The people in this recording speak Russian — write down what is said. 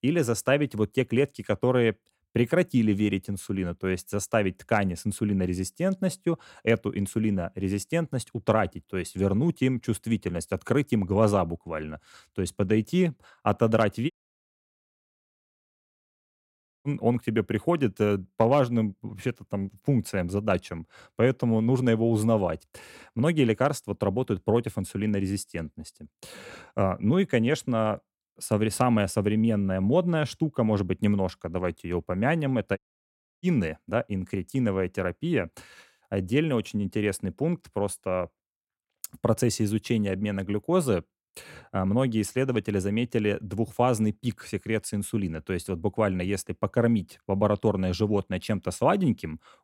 Или заставить вот те клетки, которые прекратили верить инсулина, то есть заставить ткани с инсулинорезистентностью эту инсулинорезистентность утратить, то есть вернуть им чувствительность, открыть им глаза буквально, то есть подойти, отодрать веки он он к тебе приходит по важным вообще-то там функциям, задачам, поэтому нужно его узнавать. Многие лекарства работают против инсулинорезистентности. Ну и конечно Самая современная модная штука, может быть немножко, давайте ее упомянем, это инкретины, да, инкретиновая терапия. Отдельный очень интересный пункт, просто в процессе изучения обмена глюкозы многие исследователи заметили двухфазный пик секреции инсулина. То есть вот буквально если покормить лабораторное животное чем-то сладеньким,